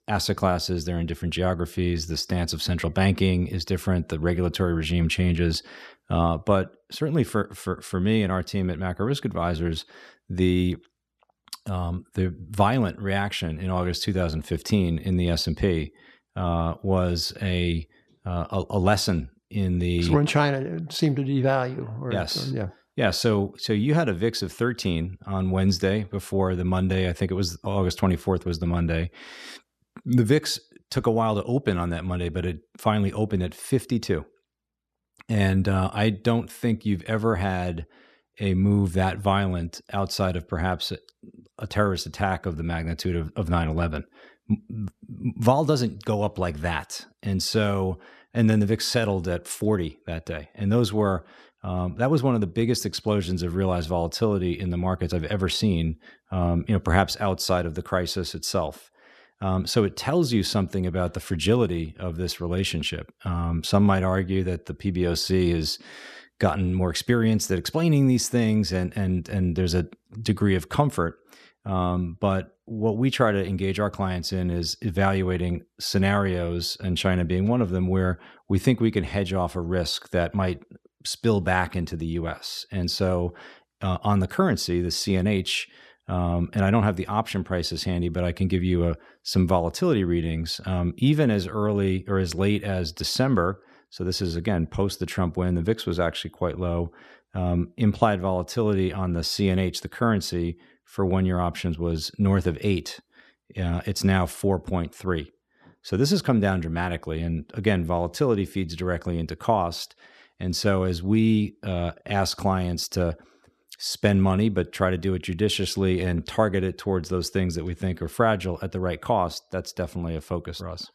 asset classes. They're in different geographies. The stance of central banking is different. The regulatory regime changes, uh, but certainly for, for, for me and our team at Macro Risk Advisors, the um, the violent reaction in August 2015 in the S and P uh, was a, uh, a a lesson in the when China it seemed to devalue. Or, yes. Or, yeah. Yeah, so so you had a VIX of 13 on Wednesday before the Monday. I think it was August 24th was the Monday. The VIX took a while to open on that Monday, but it finally opened at 52. And uh, I don't think you've ever had a move that violent outside of perhaps a, a terrorist attack of the magnitude of, of 9/11. Vol doesn't go up like that. And so and then the VIX settled at 40 that day. And those were um, that was one of the biggest explosions of realized volatility in the markets I've ever seen um, you know perhaps outside of the crisis itself. Um, so it tells you something about the fragility of this relationship. Um, some might argue that the PBOC has gotten more experienced at explaining these things and and and there's a degree of comfort. Um, but what we try to engage our clients in is evaluating scenarios and China being one of them where we think we can hedge off a risk that might, Spill back into the US. And so uh, on the currency, the CNH, um, and I don't have the option prices handy, but I can give you uh, some volatility readings. Um, even as early or as late as December, so this is again post the Trump win, the VIX was actually quite low, um, implied volatility on the CNH, the currency, for one year options was north of eight. Uh, it's now 4.3. So this has come down dramatically. And again, volatility feeds directly into cost. And so, as we uh, ask clients to spend money, but try to do it judiciously and target it towards those things that we think are fragile at the right cost, that's definitely a focus for us.